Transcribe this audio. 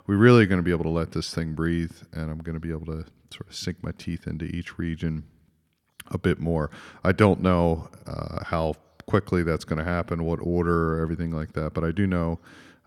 we're really going to be able to let this thing breathe and I'm going to be able to sort of sink my teeth into each region. A bit more. I don't know uh, how quickly that's going to happen, what order, everything like that. But I do know